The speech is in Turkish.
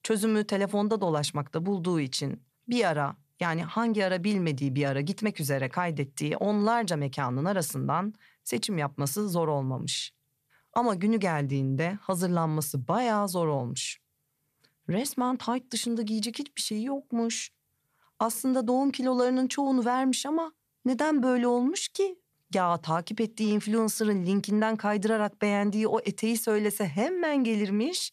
çözümü telefonda dolaşmakta bulduğu için bir ara yani hangi ara bilmediği bir ara gitmek üzere kaydettiği onlarca mekanın arasından seçim yapması zor olmamış. Ama günü geldiğinde hazırlanması bayağı zor olmuş. Resmen tayt dışında giyecek hiçbir şey yokmuş. Aslında doğum kilolarının çoğunu vermiş ama neden böyle olmuş ki ya takip ettiği influencer'ın linkinden kaydırarak beğendiği o eteği söylese hemen gelirmiş